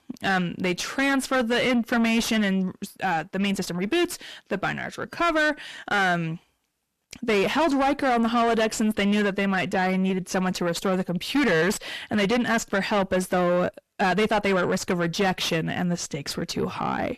they transfer the information and uh, the main system reboots, the binars recover. um They held Riker on the holodeck since they knew that they might die and needed someone to restore the computers, and they didn't ask for help as though uh, they thought they were at risk of rejection and the stakes were too high.